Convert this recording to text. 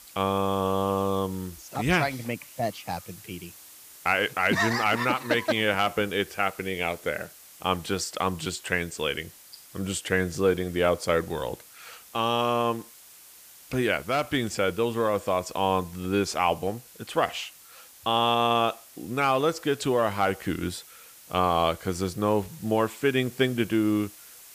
Um stop yeah. trying to make fetch happen Petey. I, I didn't, I'm not making it happen. It's happening out there. I'm just I'm just translating I'm just translating the outside world um but yeah that being said those were our thoughts on this album it's Rush uh now let's get to our haikus uh because there's no more fitting thing to do